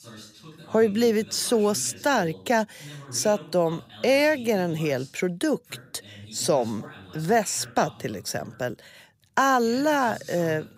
har ju blivit så starka så att de äger en hel produkt som vespa, till exempel. Alla